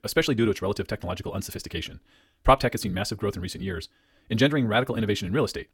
especially due to its relative technological unsophistication. Proptech has seen massive growth in recent years, engendering radical innovation in real estate,